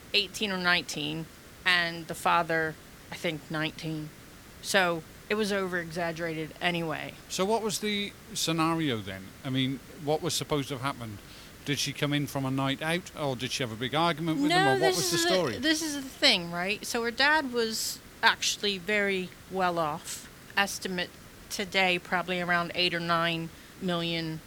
18 or 19 and the father, I think, 19. So. It was over exaggerated anyway. So, what was the scenario then? I mean, what was supposed to have happened? Did she come in from a night out or did she have a big argument with him or what was the story? This is the thing, right? So, her dad was actually very well off. Estimate today, probably around eight or nine million